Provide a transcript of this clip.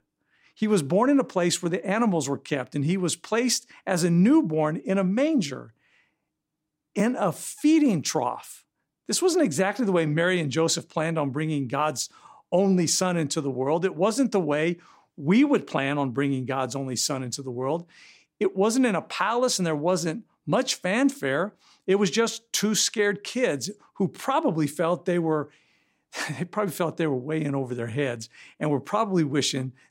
He was born in a place where the animals were kept, and he was placed as a newborn in a manger, in a feeding trough. This wasn't exactly the way Mary and Joseph planned on bringing God's only son into the world it wasn't the way we would plan on bringing god's only son into the world it wasn't in a palace and there wasn't much fanfare it was just two scared kids who probably felt they were they probably felt they were weighing over their heads and were probably wishing